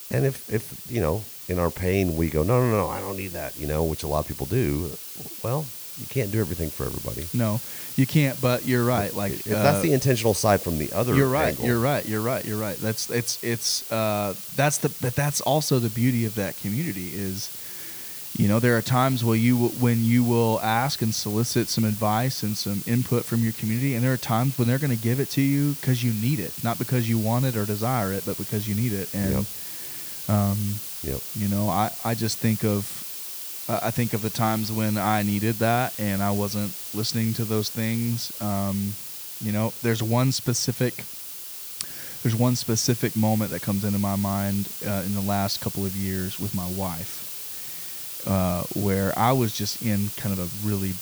And if if, you know, in our pain we go, no, no, no, no, I don't need that, you know, which a lot of people do, well, you can't do everything for everybody. No, you can't, but you're right. But like if uh, that's the intentional side from the other. You're right, angle. you're right, you're right, you're right. That's it's it's uh that's the but that's also the beauty of that community is you know there are times where you, when you will ask and solicit some advice and some input from your community and there are times when they're going to give it to you because you need it not because you want it or desire it but because you need it and yep. Um, yep. you know I, I just think of i think of the times when i needed that and i wasn't listening to those things um, you know there's one specific there's one specific moment that comes into my mind uh, in the last couple of years with my wife uh, where I was just in kind of a really